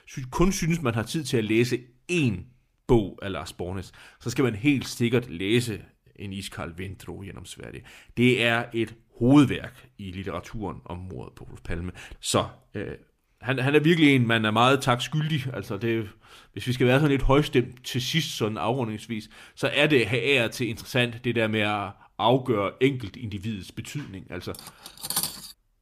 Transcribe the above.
kun synes, man har tid til at læse én bog af Lars Bornes, så skal man helt sikkert læse en iskald vindro gennem Det er et hovedværk i litteraturen om mordet på Pouls Palme. Så øh, han, han, er virkelig en, man er meget takskyldig. Altså det, hvis vi skal være sådan lidt højstemt til sidst, sådan afrundingsvis, så er det her til interessant, det der med at afgøre enkelt individets betydning. Altså,